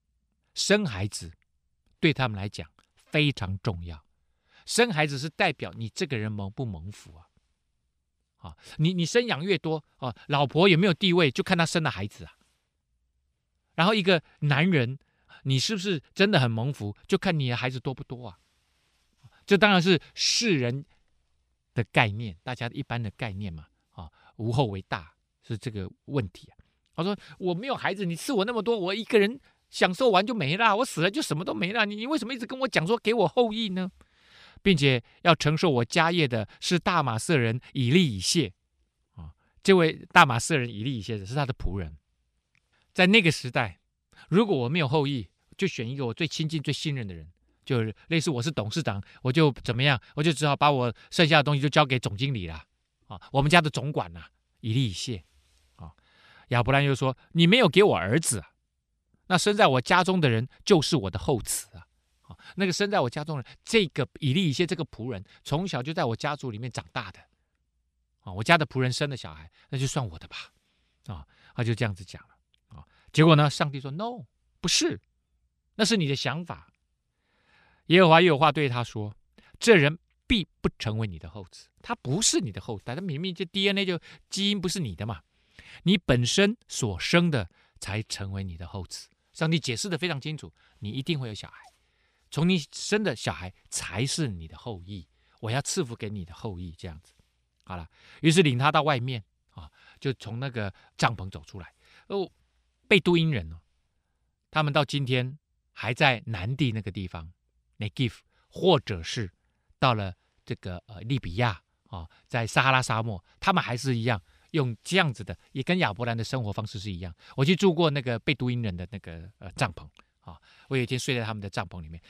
，生孩子对他们来讲非常重要。生孩子是代表你这个人蒙不蒙福啊，啊，你你生养越多啊，老婆有没有地位就看他生的孩子啊。然后一个男人，你是不是真的很蒙福？就看你的孩子多不多啊？这当然是世人的概念，大家一般的概念嘛。啊，无后为大是这个问题啊。他说我没有孩子，你赐我那么多，我一个人享受完就没了，我死了就什么都没了。你你为什么一直跟我讲说给我后裔呢？并且要承受我家业的是大马色人以利以谢啊。这位大马色人以利以谢的是他的仆人。在那个时代，如果我没有后裔，就选一个我最亲近、最信任的人，就是类似我是董事长，我就怎么样，我就只好把我剩下的东西就交给总经理了啊、哦。我们家的总管呢、啊，以利以谢，啊、哦，亚伯兰又说：“你没有给我儿子，那生在我家中的人就是我的后子啊。啊、哦，那个生在我家中人，这个以利以谢这个仆人，从小就在我家族里面长大的，啊、哦，我家的仆人生的小孩，那就算我的吧。啊、哦，他就这样子讲了。”结果呢？上帝说：“No，不是，那是你的想法。”耶和华又有话对他说：“这人必不成为你的后子，他不是你的后子，他明明这 DNA 就基因不是你的嘛，你本身所生的才成为你的后子。”上帝解释的非常清楚，你一定会有小孩，从你生的小孩才是你的后裔，我要赐福给你的后裔。这样子，好了，于是领他到外面啊，就从那个帐篷走出来哦。呃贝都因人哦，他们到今天还在南地那个地方，奈吉夫，或者是到了这个呃利比亚啊，在撒哈拉沙漠，他们还是一样用这样子的，也跟亚伯兰的生活方式是一样。我去住过那个贝都因人的那个呃帐篷啊，我有一天睡在他们的帐篷里面